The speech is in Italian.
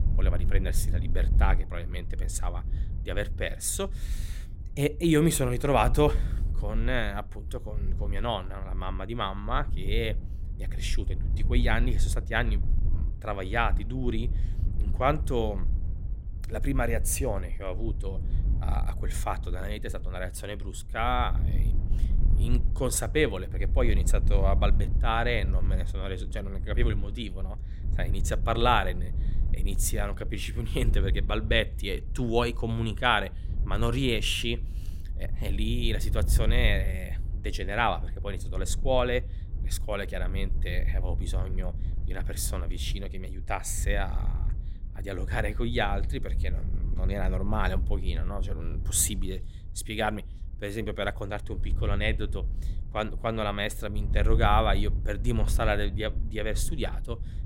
voleva riprendersi la libertà, che probabilmente pensava di aver perso, e io mi sono ritrovato. Con, appunto, con, con mia nonna, la mamma di mamma, che mi ha cresciuto in tutti quegli anni, che sono stati anni travagliati, duri, in quanto la prima reazione che ho avuto a, a quel fatto della rete è stata una reazione brusca e inconsapevole, perché poi io ho iniziato a balbettare e non me ne sono reso, cioè non ne capivo il motivo, no? Inizi a parlare e inizi a non capirci più niente perché balbetti, e tu vuoi comunicare, ma non riesci e lì la situazione degenerava perché poi ho iniziato le scuole le scuole chiaramente avevo bisogno di una persona vicino che mi aiutasse a, a dialogare con gli altri perché non, non era normale un pochino, era no? cioè, possibile spiegarmi, per esempio per raccontarti un piccolo aneddoto, quando, quando la maestra mi interrogava io per dimostrare di, di aver studiato